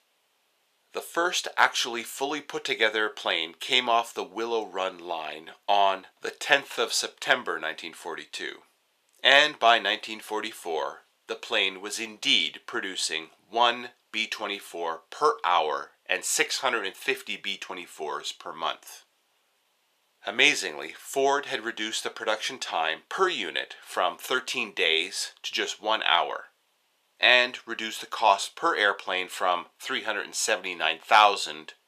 The first actually fully put together plane came off the Willow Run line on the 10th of September 1942, and by 1944, the plane was indeed producing 1 B24 per hour and 650 B24s per month. Amazingly, Ford had reduced the production time per unit from 13 days to just 1 hour and reduced the cost per airplane from 379,000